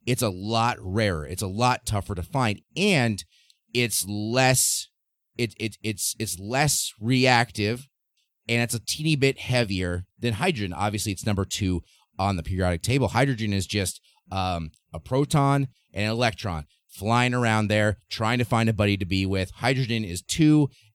it's a lot rarer it's a lot tougher to find and it's less it, it it's it's less reactive and it's a teeny bit heavier than hydrogen. Obviously, it's number two on the periodic table. Hydrogen is just um, a proton and an electron flying around there trying to find a buddy to be with. Hydrogen is two